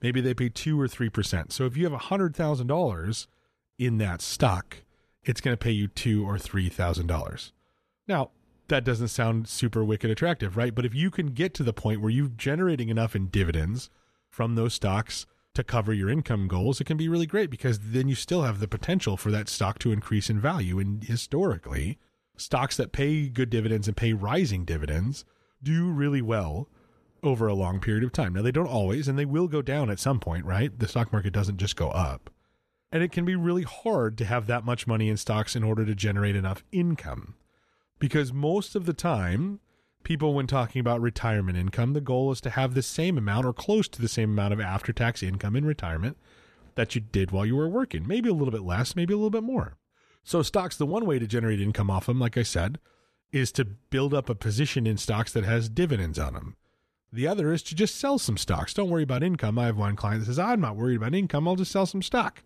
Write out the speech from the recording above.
maybe they pay 2 or 3 percent so if you have 100000 dollars in that stock it's going to pay you 2 or 3 thousand dollars now that doesn't sound super wicked attractive right but if you can get to the point where you're generating enough in dividends from those stocks to cover your income goals, it can be really great because then you still have the potential for that stock to increase in value. And historically, stocks that pay good dividends and pay rising dividends do really well over a long period of time. Now, they don't always, and they will go down at some point, right? The stock market doesn't just go up. And it can be really hard to have that much money in stocks in order to generate enough income because most of the time, People, when talking about retirement income, the goal is to have the same amount or close to the same amount of after tax income in retirement that you did while you were working, maybe a little bit less, maybe a little bit more. So, stocks, the one way to generate income off them, like I said, is to build up a position in stocks that has dividends on them. The other is to just sell some stocks. Don't worry about income. I have one client that says, I'm not worried about income. I'll just sell some stock.